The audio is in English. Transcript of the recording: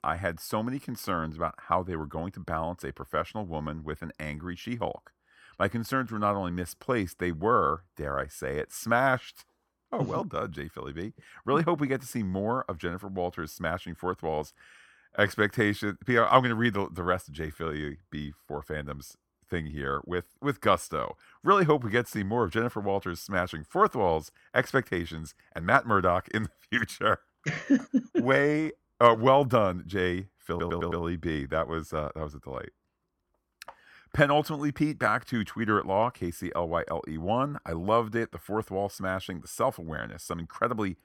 I had so many concerns about how they were going to balance a professional woman with an angry She Hulk. My concerns were not only misplaced; they were, dare I say it, smashed. Oh, well done, J Philly B. Really hope we get to see more of Jennifer Walters smashing fourth walls." Expectation. I'm going to read the, the rest of J. Philly B. for fandoms thing here with with gusto. Really hope we get to see more of Jennifer Walters smashing fourth walls, expectations, and Matt Murdock in the future. Way, uh, well done, J. Philly B. That was uh, that was a delight. Penultimately, Pete, back to tweeter at law K C L Y L E one. I loved it. The fourth wall smashing, the self awareness, some incredibly.